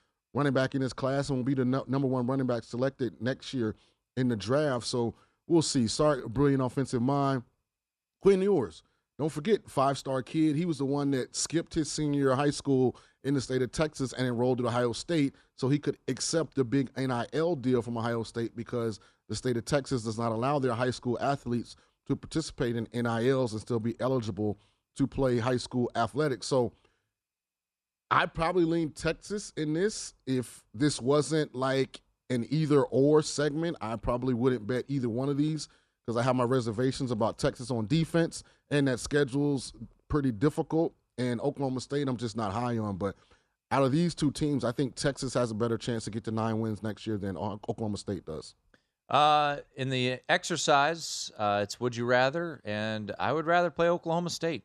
running back in this class and will be the no- number one running back selected next year in the draft. So we'll see. Sorry, brilliant offensive mind. Queen yours. Don't forget, five-star kid. He was the one that skipped his senior year of high school in the state of Texas and enrolled at Ohio State so he could accept the big NIL deal from Ohio State because the state of Texas does not allow their high school athletes to participate in NILs and still be eligible to play high school athletics. So I probably lean Texas in this. If this wasn't like an either-or segment, I probably wouldn't bet either one of these. I have my reservations about Texas on defense, and that schedule's pretty difficult. And Oklahoma State, I'm just not high on. But out of these two teams, I think Texas has a better chance to get to nine wins next year than Oklahoma State does. Uh, in the exercise, uh, it's would you rather? And I would rather play Oklahoma